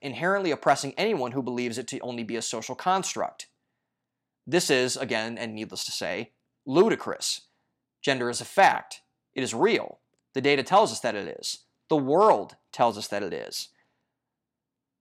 inherently oppressing anyone who believes it to only be a social construct. This is, again, and needless to say, ludicrous. Gender is a fact. It is real. The data tells us that it is. The world tells us that it is.